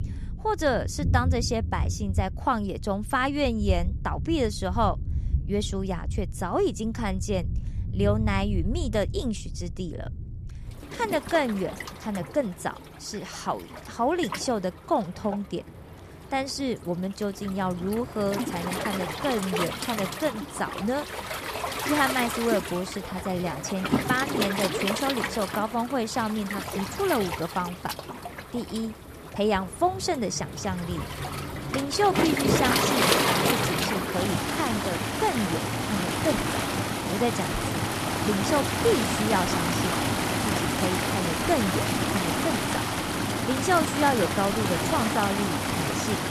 ；或者是当这些百姓在旷野中发怨言、倒闭的时候，约书亚却早已经看见流奶与蜜的应许之地了。看得更远，看得更早，是好好领袖的共通点。但是，我们究竟要如何才能看得更远、看得更早呢？约翰麦斯威尔博士他在两千一八年的全球领袖高峰会上面，他提出了五个方法。第一，培养丰盛的想象力。领袖必须相信自己是可以看得更远、看得更早。我再讲一次，领袖必须要相信自己可以看得更远、看得更早。领袖需要有高度的创造力与弹性